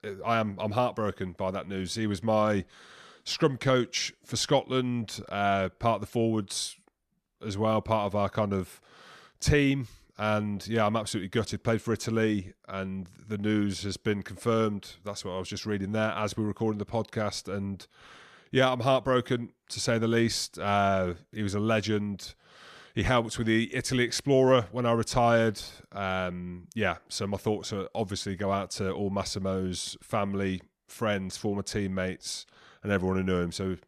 I'm I'm heartbroken by that news. He was my scrum coach for Scotland, uh, part of the forwards as well, part of our kind of team. And yeah, I'm absolutely gutted. Played for Italy, and the news has been confirmed. That's what I was just reading there as we were recording the podcast. And yeah i'm heartbroken to say the least uh, he was a legend he helped with the italy explorer when i retired um yeah so my thoughts are obviously go out to all massimo's family friends former teammates and everyone who knew him so